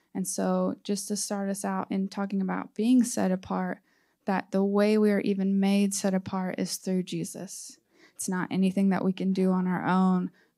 And so, just to start us out in talking about being set apart, that the way we are even made set apart is through Jesus. It's not anything that we can do on our own,